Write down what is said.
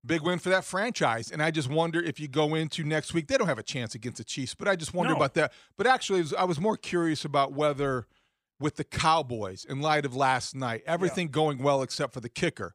big win for that franchise. And I just wonder if you go into next week they don't have a chance against the Chiefs, but I just wonder no. about that. But actually I was more curious about whether with the Cowboys in light of last night, everything yeah. going well except for the kicker.